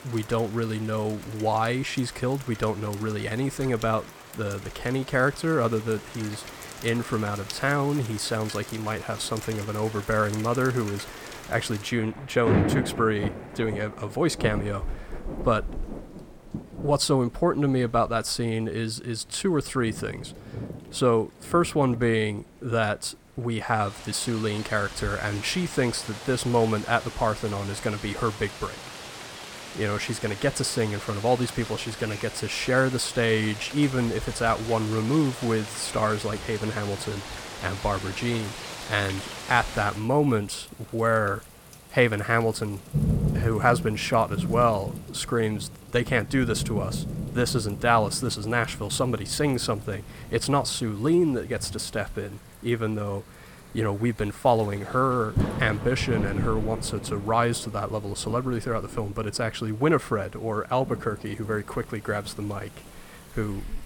we don't really know why she's killed. We don't know really anything about the the Kenny character, other than he's in from out of town. He sounds like he might have something of an overbearing mother who is actually June Joan Tewksbury doing a, a voice cameo. But What's so important to me about that scene is is two or three things. So, first one being that we have the Suline character, and she thinks that this moment at the Parthenon is going to be her big break. You know, she's going to get to sing in front of all these people. She's going to get to share the stage, even if it's at one remove with stars like Haven Hamilton and Barbara Jean. And at that moment, where Haven Hamilton who has been shot as well? Screams. They can't do this to us. This isn't Dallas. This is Nashville. Somebody sing something. It's not Suleen that gets to step in, even though, you know, we've been following her ambition and her wants to, to rise to that level of celebrity throughout the film. But it's actually Winifred or Albuquerque who very quickly grabs the mic, who